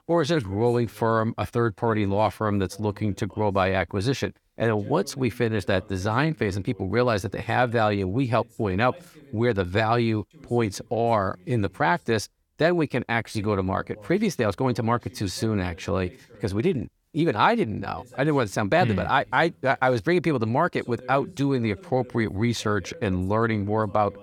or is it a growing firm, a third-party law firm that's looking to grow by acquisition? And once we finish that design phase, and people realize that they have value, we help point out where the value points are in the practice. Then we can actually go to market. Previously, I was going to market too soon, actually, because we didn't even I didn't know. I didn't want to sound badly, mm-hmm. but I, I I was bringing people to market without doing the appropriate research and learning more about